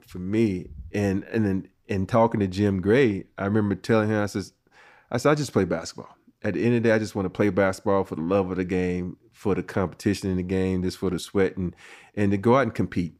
for me. And and then in, in talking to Jim Gray, I remember telling him, I said, I said I just play basketball. At the end of the day, I just want to play basketball for the love of the game for the competition in the game, this for the sweat, and to go out and compete.